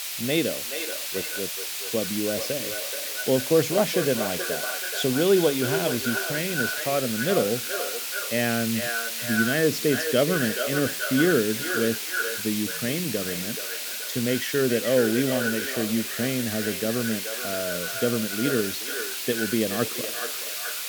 nato with with club usa well of course russia didn't like that so really, what you have is Ukraine is caught in the middle, and the United States government interfered with the Ukraine government to make sure that oh, we want to make sure Ukraine has a government uh, government leaders that will be in our club.